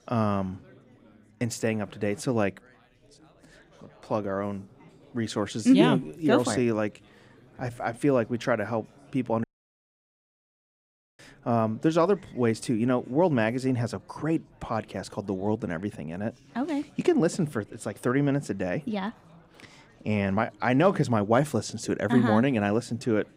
um and staying up to date so like plug our own resources, yeah. you'll you see, it. like, I, f- I feel like we try to help people understand Mm-hmm. Um, there's other ways, too. You know, World Magazine has a great podcast called The World and Everything in it. Okay. You can listen for, it's like 30 minutes a day. Yeah. And my, I know because my wife listens to it every uh-huh. morning, and I listen to it